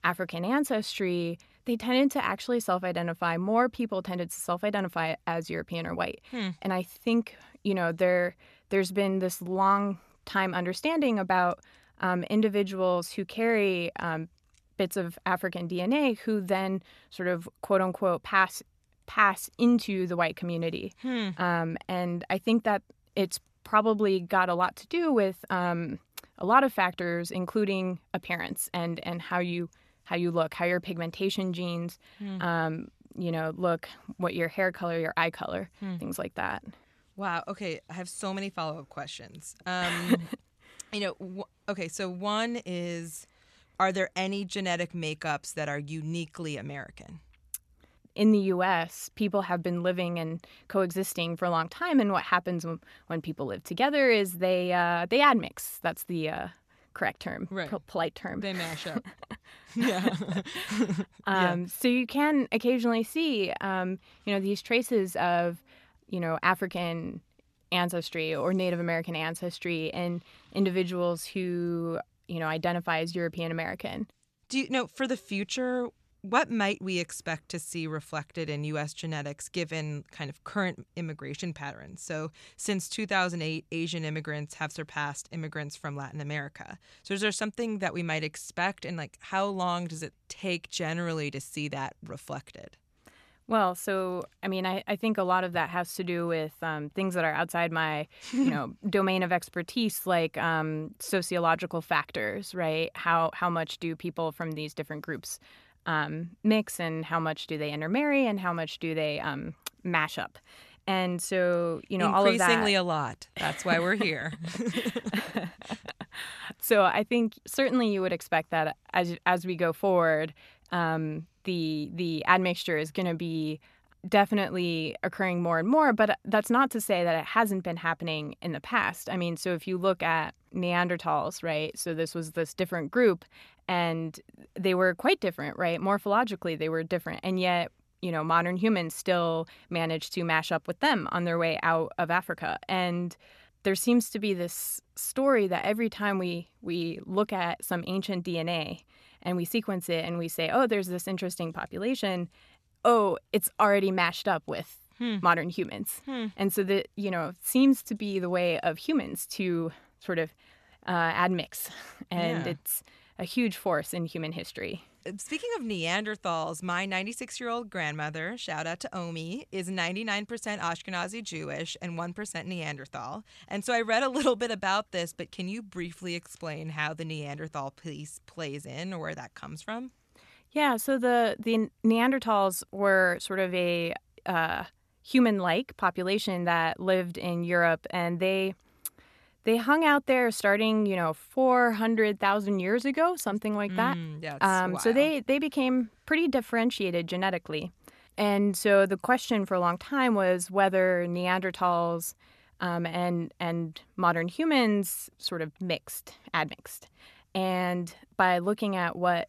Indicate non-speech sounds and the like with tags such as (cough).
african ancestry they tended to actually self-identify. More people tended to self-identify as European or white, hmm. and I think you know there there's been this long time understanding about um, individuals who carry um, bits of African DNA who then sort of quote unquote pass pass into the white community, hmm. um, and I think that it's probably got a lot to do with um, a lot of factors, including appearance and, and how you. How you look, how your pigmentation genes, mm. um, you know, look, what your hair color, your eye color, mm. things like that. Wow. Okay, I have so many follow-up questions. Um, (laughs) you know, wh- okay. So one is, are there any genetic makeups that are uniquely American? In the U.S., people have been living and coexisting for a long time, and what happens when people live together is they uh, they admix. That's the uh, correct term, right. polite term. They mash up. (laughs) Yeah. (laughs) um, yeah. So you can occasionally see, um, you know, these traces of, you know, African ancestry or Native American ancestry in individuals who, you know, identify as European American. Do you, you know for the future? What might we expect to see reflected in U.S. genetics, given kind of current immigration patterns? So, since two thousand eight, Asian immigrants have surpassed immigrants from Latin America. So, is there something that we might expect, and like, how long does it take generally to see that reflected? Well, so I mean, I, I think a lot of that has to do with um, things that are outside my you (laughs) know domain of expertise, like um, sociological factors, right? How how much do people from these different groups? Um, mix and how much do they intermarry and how much do they um, mash up. And so, you know, increasingly all of that. a lot. That's why we're here. (laughs) (laughs) so I think certainly you would expect that as as we go forward, um, the the admixture is gonna be definitely occurring more and more but that's not to say that it hasn't been happening in the past i mean so if you look at neanderthals right so this was this different group and they were quite different right morphologically they were different and yet you know modern humans still managed to mash up with them on their way out of africa and there seems to be this story that every time we we look at some ancient dna and we sequence it and we say oh there's this interesting population oh it's already mashed up with hmm. modern humans hmm. and so the you know seems to be the way of humans to sort of uh admix and yeah. it's a huge force in human history speaking of neanderthals my 96 year old grandmother shout out to omi is 99% ashkenazi jewish and 1% neanderthal and so i read a little bit about this but can you briefly explain how the neanderthal piece plays in or where that comes from yeah, so the, the Neanderthals were sort of a uh, human-like population that lived in Europe, and they they hung out there starting you know four hundred thousand years ago, something like that. Yeah, mm, um, so they, they became pretty differentiated genetically, and so the question for a long time was whether Neanderthals um, and and modern humans sort of mixed, admixed, and by looking at what